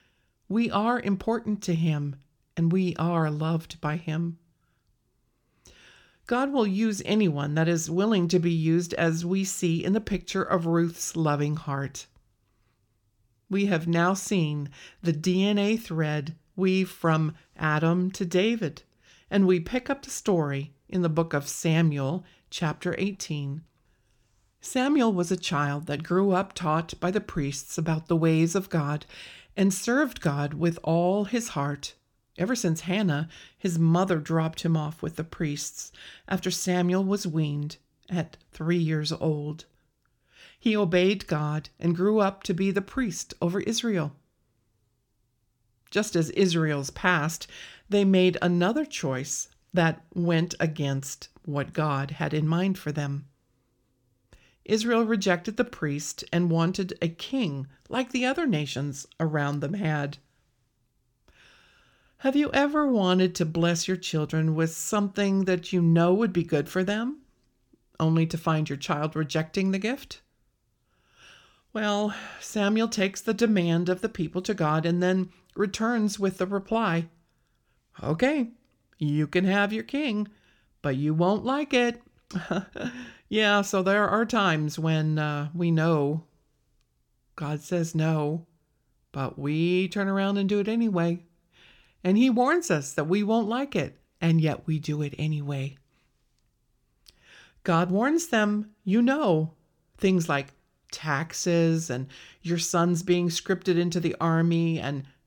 we are important to Him and we are loved by Him. God will use anyone that is willing to be used, as we see in the picture of Ruth's loving heart. We have now seen the DNA thread weave from Adam to David, and we pick up the story in the book of Samuel, chapter 18. Samuel was a child that grew up taught by the priests about the ways of God and served God with all his heart. Ever since Hannah, his mother dropped him off with the priests after Samuel was weaned at three years old. He obeyed God and grew up to be the priest over Israel. Just as Israel's past, they made another choice that went against what God had in mind for them. Israel rejected the priest and wanted a king like the other nations around them had. Have you ever wanted to bless your children with something that you know would be good for them, only to find your child rejecting the gift? Well, Samuel takes the demand of the people to God and then returns with the reply Okay, you can have your king, but you won't like it. yeah, so there are times when uh, we know God says no, but we turn around and do it anyway. And he warns us that we won't like it, and yet we do it anyway. God warns them, you know, things like, Taxes and your sons being scripted into the army, and